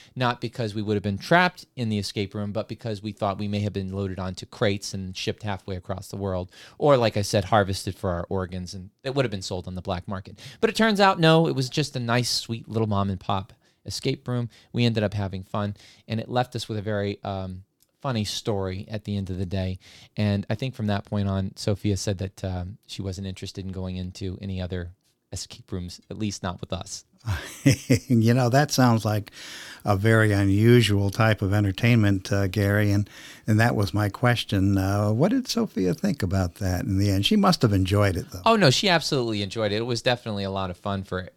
not because we would have been trapped in the escape room, but because we thought we may have been loaded onto crates and shipped halfway across the world, or like I said, harvested for our organs and it would have been sold on the black market. But it turns out, no, it was just a nice, sweet little mom and pop escape room. We ended up having fun, and it left us with a very. Um, Funny story at the end of the day. And I think from that point on, Sophia said that uh, she wasn't interested in going into any other escape rooms, at least not with us. you know, that sounds like. A very unusual type of entertainment, uh, Gary, and and that was my question. Uh, what did Sophia think about that? In the end, she must have enjoyed it, though. Oh no, she absolutely enjoyed it. It was definitely a lot of fun for